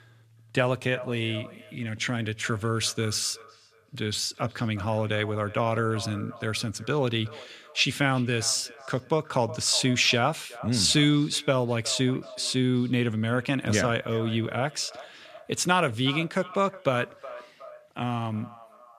delicately, you know, trying to traverse this this upcoming holiday with our daughters and their sensibility. She found this cookbook called the Sioux Chef. Mm. Sioux spelled like Sue Sioux Native American. S yeah. I O U X. It's not a vegan cookbook, but um,